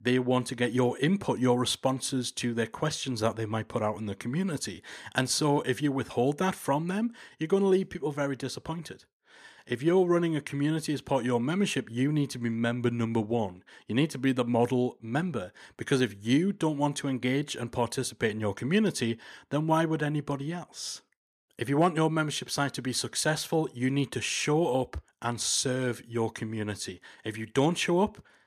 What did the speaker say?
they want to get your input, your responses to their questions that they might put out in the community. And so, if you withhold that from them, you're going to leave people very disappointed. If you're running a community as part of your membership, you need to be member number one. You need to be the model member because if you don't want to engage and participate in your community, then why would anybody else? If you want your membership site to be successful, you need to show up and serve your community. If you don't show up,